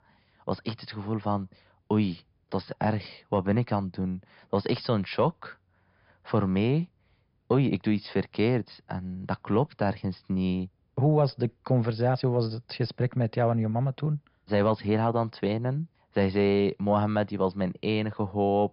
was echt het gevoel van: oei, dat is erg. Wat ben ik aan het doen? Dat was echt zo'n shock voor mij. Oei, ik doe iets verkeerd en dat klopt ergens niet. Hoe was de conversatie, hoe was het gesprek met jou en je mama toen? Zij was heel hard aan het wenen. Zij zei: Mohammed was mijn enige